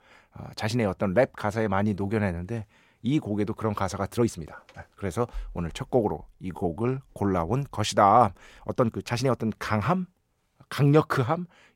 자신의 어떤 랩 가사에 많이 녹여내는데 이 곡에도 그런 가사가 들어 있습니다 그래서 오늘 첫 곡으로 이 곡을 골라온 것이다 어떤 그 자신의 어떤 강함 강력함